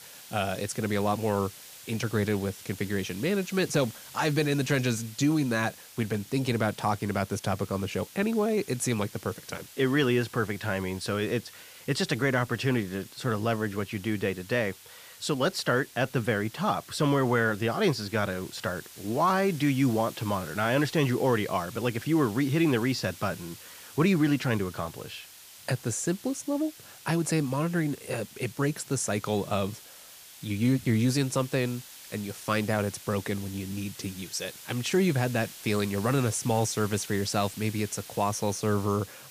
Uh, it's going to be a lot more. Integrated with configuration management. So I've been in the trenches doing that. we have been thinking about talking about this topic on the show anyway. It seemed like the perfect time. It really is perfect timing. So it's, it's just a great opportunity to sort of leverage what you do day to day. So let's start at the very top, somewhere where the audience has got to start. Why do you want to monitor? Now I understand you already are, but like if you were re- hitting the reset button, what are you really trying to accomplish? At the simplest level, I would say monitoring, it breaks the cycle of you are using something and you find out it's broken when you need to use it. I'm sure you've had that feeling. You're running a small service for yourself, maybe it's a quasel server